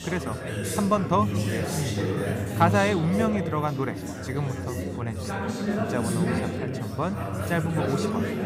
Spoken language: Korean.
그래서 한번더 준비했습니다. 가사에 운명이 들어간 노래 지금부터 보내주세요. 문자번호 #8,000번 짧은 거 50원,